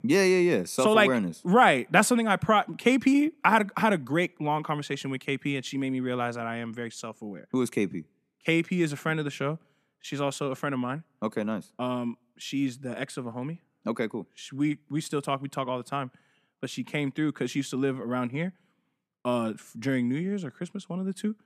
Yeah, yeah, yeah. Self awareness. So like, right. That's something I pro- KP, I had, a, I had a great long conversation with KP and she made me realize that I am very self aware. Who is KP? KP is a friend of the show. She's also a friend of mine. Okay, nice. Um, she's the ex of a homie. Okay, cool. She, we, we still talk, we talk all the time, but she came through because she used to live around here. Uh, during New Year's or Christmas, one of the two,